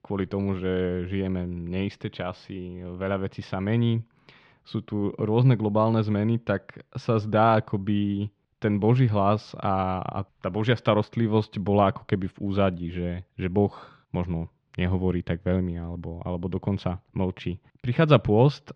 kvôli tomu, že žijeme neisté časy, veľa vecí sa mení sú tu rôzne globálne zmeny, tak sa zdá, akoby ten boží hlas a, a tá božia starostlivosť bola ako keby v úzadi, že, že boh možno nehovorí tak veľmi alebo, alebo dokonca mlčí. Prichádza pôst